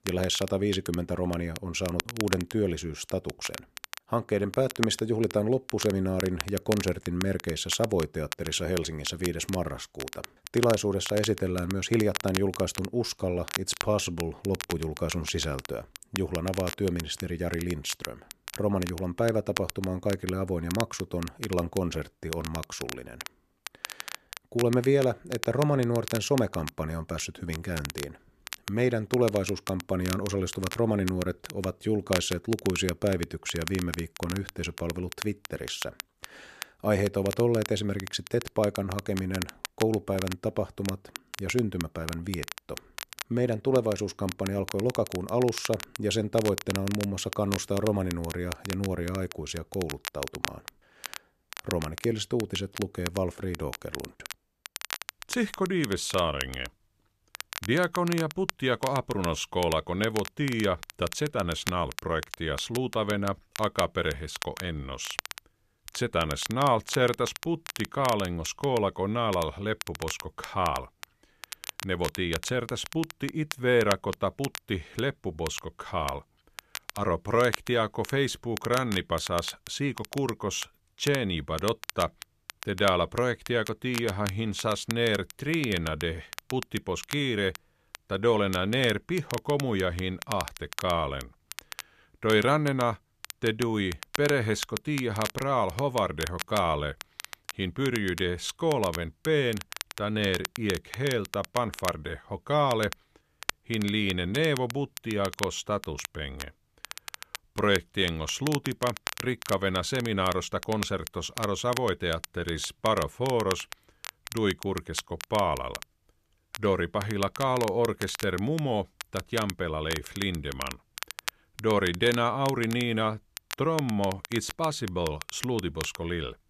ja lähes 150 romania on saanut uuden työllisyystatuksen. Hankkeiden päättymistä juhlitaan loppuseminaarin ja konsertin merkeissä Savoiteatterissa Helsingissä 5. marraskuuta. Tilaisuudessa esitellään myös hiljattain julkaistun Uskalla It's Possible loppujulkaisun sisältöä. Juhlan avaa työministeri Jari Lindström. Romanijuhlan päivätapahtuma on kaikille avoin ja maksuton, illan konsertti on maksullinen. Kuulemme vielä, että romaninuorten somekampanja on päässyt hyvin käyntiin. Meidän tulevaisuuskampanjaan osallistuvat romaninuoret ovat julkaisseet lukuisia päivityksiä viime viikkoina yhteisöpalvelu Twitterissä. Aiheet ovat olleet esimerkiksi TED-paikan hakeminen, koulupäivän tapahtumat ja syntymäpäivän vietto. Meidän tulevaisuuskampanja alkoi lokakuun alussa ja sen tavoitteena on muun muassa kannustaa romaninuoria ja nuoria aikuisia kouluttautumaan. Romanikieliset uutiset lukee Valfred Dokerlund. Tsihko diives saarenge. Diakonia puttiako aprunoskoola nevo tiia ta tsetänes projektia sluutavena akaperehesko ennos. Tsetänes naal putti kaalingoskoolako ko naalal leppuposko khaal ne ja tsertas putti it vera, kota putti leppubosko khal. Aro projektiako Facebook rannipasas siiko kurkos chenibadotta. badotta. Te daala projektiako tiiaha hinsas neer trienade, puttiposkiire, puttipos kiire, ta dolena neer piho komujahin ahte Toi rannena te dui perehesko praal hovardeho kaale, hin pyrjyde skolaven peen, ta iek panfarde hokale, hin liine nevo buttiako statuspenge. Projektiengo slutipa, rikkavena seminaarosta konsertos arosavoiteatteris paraforos, dui kurkesko paalal. Dori pahila kaalo orkester mumo, tatjampela leif lindeman. Dori dena auri niina, trommo, it's possible, slutiposko lille.